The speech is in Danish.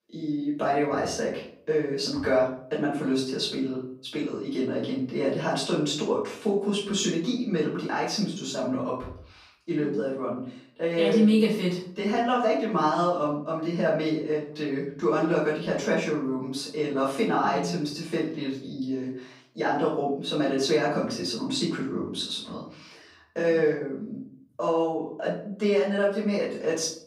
i bagende vejsæk, øh, som gør at man får lyst til at spille spillet igen og igen, det er, at det har et stort, stort fokus på synergi mellem de items, du samler op i løbet af et run. Det, ja, det er mega fedt. Det handler rigtig meget om, om det her med, at øh, du unlocker de her treasure rooms, eller finder mm. items tilfældigt i øh, i andre rum, som er lidt svære at komme til, sådan nogle secret rooms og sådan noget. Mm. Øh, og, og det er netop det med, at, at